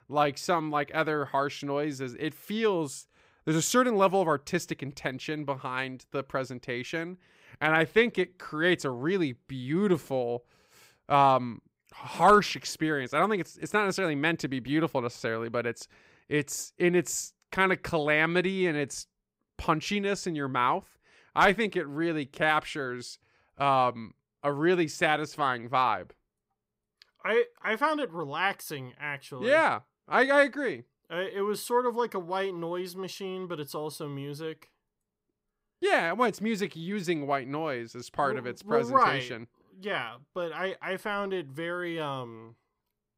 like some like other harsh noises. It feels there's a certain level of artistic intention behind the presentation. And I think it creates a really beautiful, um, harsh experience. I don't think it's it's not necessarily meant to be beautiful necessarily, but it's it's in its kind of calamity and its punchiness in your mouth. I think it really captures um, a really satisfying vibe. I, I found it relaxing actually yeah i, I agree uh, it was sort of like a white noise machine but it's also music yeah well it's music using white noise as part well, of its presentation right. yeah but I, I found it very um